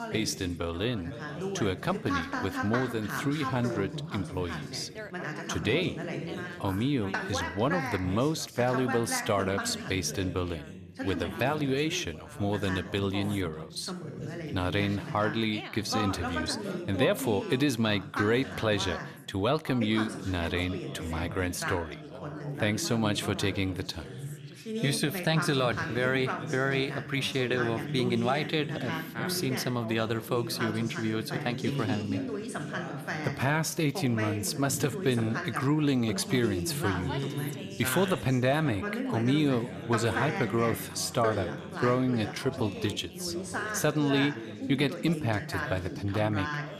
based in Berlin to a company with more than 300 employees. Today, Omeo is one of the most valuable startups based in Berlin, with a valuation of more than a billion euros. Naren hardly gives interviews, and therefore, it is my great pleasure to welcome you, Naren, to my grand story. Thanks so much for taking the time. Yusuf, thanks a lot. Very, very appreciative of being invited. I've, I've seen some of the other folks you've interviewed, so thank you for having me. The past eighteen months must have been a grueling experience for you. Before the pandemic, Omio was a hyper-growth startup, growing at triple digits. Suddenly, you get impacted by the pandemic.